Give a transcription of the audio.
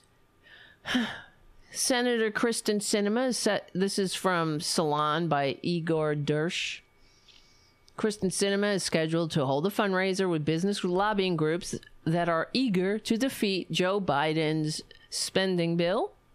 Senator Kristen Cinema is set this is from Salon by Igor Dersh. Kristen Cinema is scheduled to hold a fundraiser with business lobbying groups that are eager to defeat Joe Biden's spending bill.